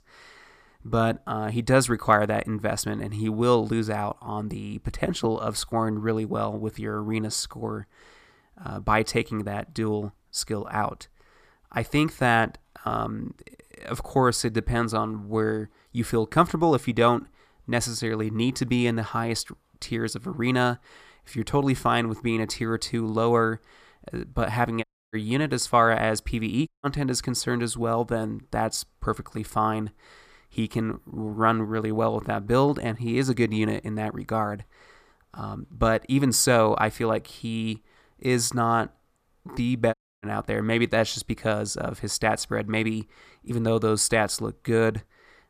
but uh, he does require that investment and he will lose out on the potential of scoring really well with your arena score. Uh, by taking that dual skill out, I think that, um, of course, it depends on where you feel comfortable. If you don't necessarily need to be in the highest tiers of arena, if you're totally fine with being a tier or two lower, uh, but having better unit as far as PvE content is concerned as well, then that's perfectly fine. He can run really well with that build, and he is a good unit in that regard. Um, but even so, I feel like he is not the best unit out there. Maybe that's just because of his stat spread. Maybe even though those stats look good,